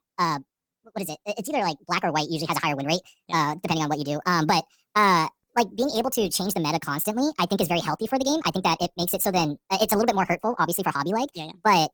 uh, what is it? It's either like black or white usually has a higher win rate, yeah. uh, depending on what you do, um, but uh like being able to change the meta constantly i think is very healthy for the game i think that it makes it so then uh, it's a little bit more hurtful obviously for hobby leg yeah, yeah. but